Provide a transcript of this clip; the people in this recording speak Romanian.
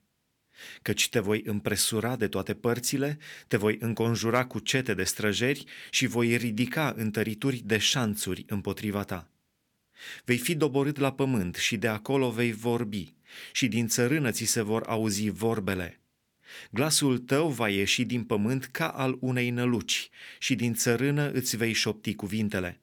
Căci te voi împresura de toate părțile, te voi înconjura cu cete de străgeri și voi ridica întărituri de șanțuri împotriva ta. Vei fi doborât la pământ și de acolo vei vorbi și din țărână ți se vor auzi vorbele. Glasul tău va ieși din pământ ca al unei năluci și din țărână îți vei șopti cuvintele.